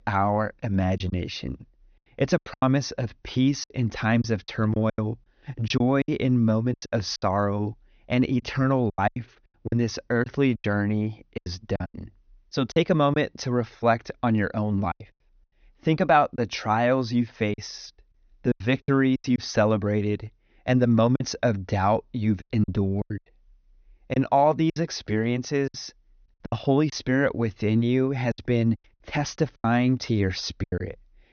our imagination. It's a promise of peace in times of turmoil, joy in moments of sorrow, and eternal life when this earthly journey is done. So take a moment to reflect on your own life. Think about the trials you've faced, the victories you've celebrated, and the moments of doubt you've endured. In all these experiences, the Holy Spirit within you has been testifying to your spirit,